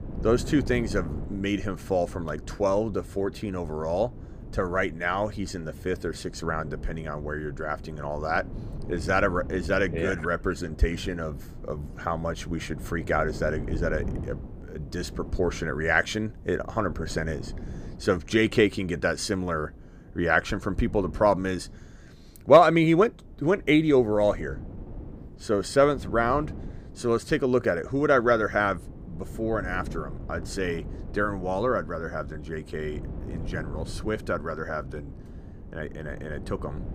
Those two things have made him fall from like 12 to 14 overall to right now he's in the fifth or sixth round, depending on where you're drafting and all that. Is that a, is that a yeah. good representation of, of how much we should freak out? Is that, a, is that a, a, a disproportionate reaction? It 100% is. So if JK can get that similar reaction from people, the problem is, well, I mean, he went, he went 80 overall here. So seventh round. So let's take a look at it. Who would I rather have before and after him? I'd say Darren Waller, I'd rather have than JK in general. Swift, I'd rather have than, and I, and I, and I took him